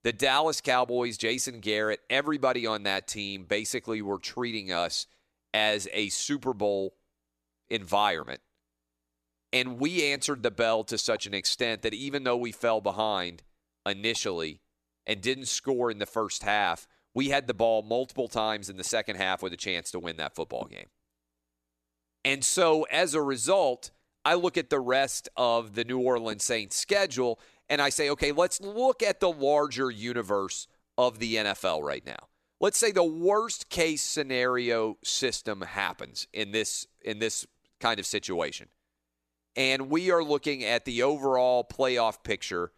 The Dallas Cowboys, Jason Garrett, everybody on that team basically were treating us as a Super Bowl environment and we answered the bell to such an extent that even though we fell behind initially and didn't score in the first half we had the ball multiple times in the second half with a chance to win that football game and so as a result i look at the rest of the new orleans saints schedule and i say okay let's look at the larger universe of the nfl right now let's say the worst case scenario system happens in this in this kind of situation and we are looking at the overall playoff picture